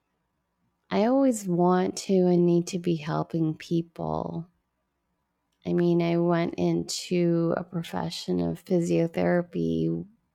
I always want to and need to be helping people. I mean, I went into a profession of physiotherapy